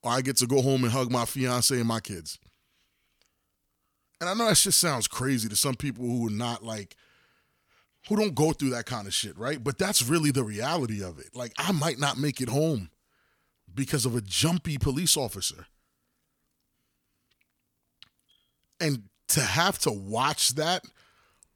or I get to go home and hug my fiance and my kids. And I know that just sounds crazy to some people who are not like who don't go through that kind of shit, right? But that's really the reality of it. Like, I might not make it home because of a jumpy police officer. And to have to watch that